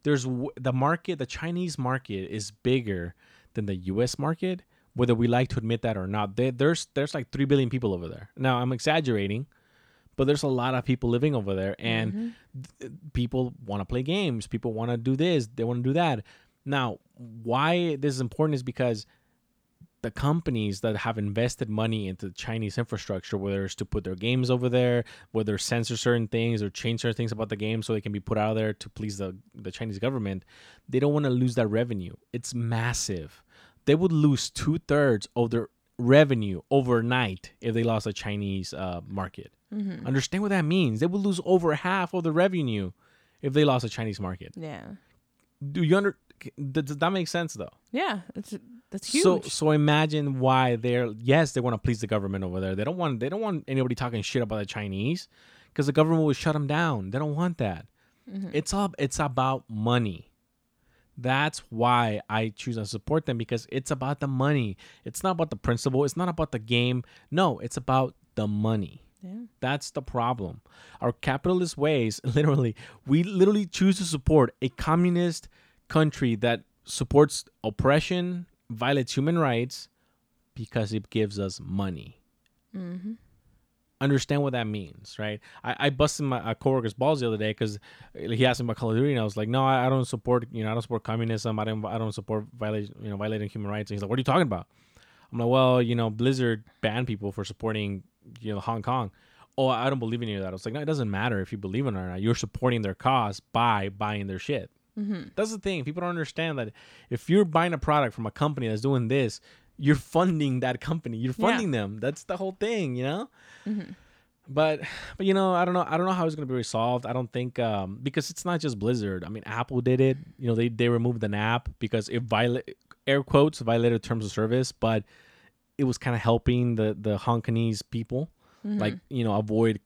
there's the market the chinese market is bigger than the us market whether we like to admit that or not there's there's like three billion people over there now i'm exaggerating but there's a lot of people living over there, and mm-hmm. th- people want to play games. People want to do this. They want to do that. Now, why this is important is because the companies that have invested money into the Chinese infrastructure, whether it's to put their games over there, whether censor certain things or change certain things about the game so they can be put out of there to please the, the Chinese government, they don't want to lose that revenue. It's massive. They would lose two thirds of their revenue overnight if they lost a the chinese uh, market mm-hmm. understand what that means they will lose over half of the revenue if they lost a the chinese market yeah do you under does that make sense though yeah it's, that's huge so, so imagine why they're yes they want to please the government over there they don't want they don't want anybody talking shit about the chinese because the government will shut them down they don't want that mm-hmm. it's all it's about money that's why i choose to support them because it's about the money it's not about the principle it's not about the game no it's about the money yeah. that's the problem our capitalist ways literally we literally choose to support a communist country that supports oppression violates human rights because it gives us money. mm-hmm. Understand what that means, right? I, I busted my a coworker's balls the other day because he asked me about Call of duty and I was like, "No, I, I don't support, you know, I don't support communism. I don't, I don't support violating, you know, violating human rights." And he's like, "What are you talking about?" I'm like, "Well, you know, Blizzard banned people for supporting, you know, Hong Kong. Oh, I don't believe in any of that." I was like, "No, it doesn't matter if you believe in it or not. You're supporting their cause by buying their shit. Mm-hmm. That's the thing. People don't understand that if you're buying a product from a company that's doing this." You're funding that company. You're funding yeah. them. That's the whole thing, you know. Mm-hmm. But, but you know, I don't know. I don't know how it's going to be resolved. I don't think um, because it's not just Blizzard. I mean, Apple did it. You know, they they removed the app because it violated air quotes violated terms of service. But it was kind of helping the the Hong Kongese people, mm-hmm. like you know, avoid